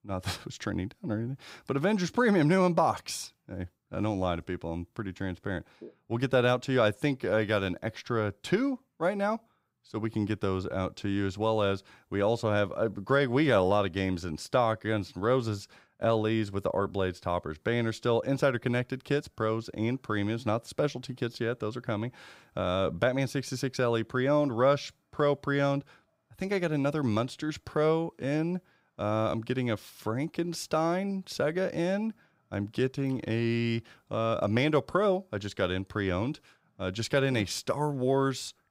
Not that it was trending down or anything, but Avengers Premium new inbox. Hey, I, I don't lie to people, I'm pretty transparent. We'll get that out to you. I think I got an extra two right now. So we can get those out to you, as well as we also have uh, Greg. We got a lot of games in stock: Guns and Roses, Le's with the Art Blades toppers, are still. Insider connected kits, pros and premiums. Not the specialty kits yet; those are coming. Uh, Batman '66 Le pre-owned, Rush Pro pre-owned. I think I got another Munsters Pro in. Uh, I'm getting a Frankenstein Sega in. I'm getting a, uh, a Mando Pro. I just got in pre-owned. Uh, just got in a Star Wars